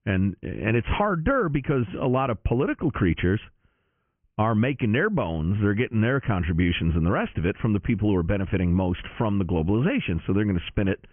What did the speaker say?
And and it's harder because a lot of political creatures are making their bones, they're getting their contributions and the rest of it from the people who are benefiting most from the globalization. So they're going to spin it